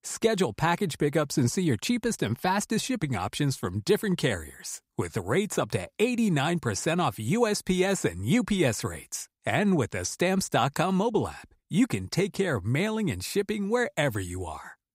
Schedule package pickups and see your cheapest and fastest shipping options from different carriers. With rates up to 89% off USPS and UPS rates. And with the Stamps.com mobile app, you can take care of mailing and shipping wherever you are.